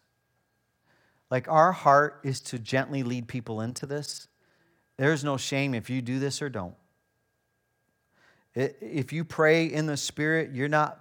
Like our heart is to gently lead people into this. There's no shame if you do this or don't. If you pray in the Spirit, you're not